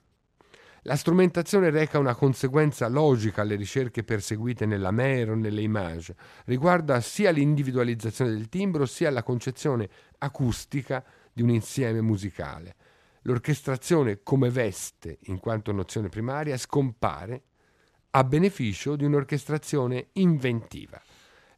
La strumentazione reca una conseguenza logica alle ricerche perseguite nella mero, nelle image, riguarda sia l'individualizzazione del timbro sia la concezione acustica di un insieme musicale. L'orchestrazione come veste, in quanto nozione primaria, scompare a beneficio di un'orchestrazione inventiva.